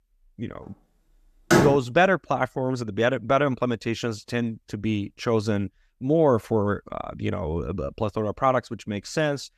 you know those better platforms and the better, better implementations tend to be chosen more for uh, you know a, a plethora of products, which makes sense.